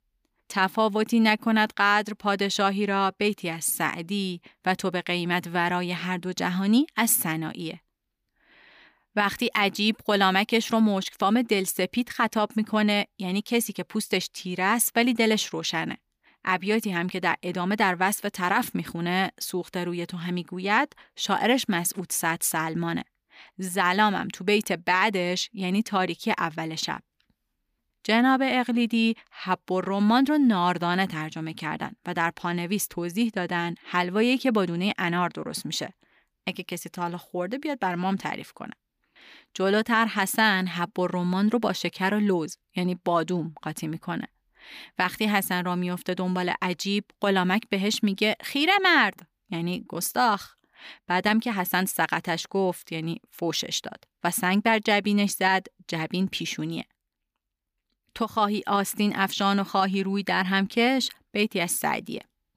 تفاوتی نکند قدر پادشاهی را بیتی از سعدی و تو به قیمت ورای هر دو جهانی از سنائیه وقتی عجیب غلامکش رو مشکفام دل سپید خطاب میکنه یعنی کسی که پوستش تیره است ولی دلش روشنه عبیاتی هم که در ادامه در وصف طرف میخونه سوخت روی تو همی گوید شاعرش مسعود سعد سلمانه زلامم تو بیت بعدش یعنی تاریکی اول شب جناب اقلیدی حب و رومان رو ناردانه ترجمه کردن و در پانویس توضیح دادن حلوایی که با دونه انار درست میشه. اگه کسی تا خورده بیاد بر مام تعریف کنه. جلوتر حسن حب و رو با شکر و لوز یعنی بادوم قاطی میکنه. وقتی حسن را میفته دنبال عجیب قلامک بهش میگه خیره مرد یعنی گستاخ. بعدم که حسن سقطش گفت یعنی فوشش داد و سنگ بر جبینش زد جبین پیشونیه تو خواهی آستین افشان و خواهی روی در همکش بیتی از سعدیه